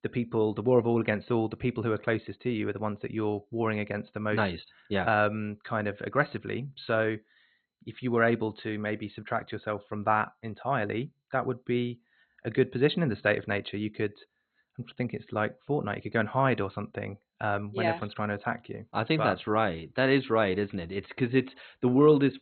the people, the war of all against all. The people who are closest to you are the ones that you're warring against the most, nice. yeah. um, kind of aggressively. So. If you were able to maybe subtract yourself from that entirely, that would be a good position in the state of nature. You could, I think, it's like Fortnite. You could go and hide or something um, yeah. when everyone's trying to attack you. I think but. that's right. That is right, isn't it? It's because it's the world is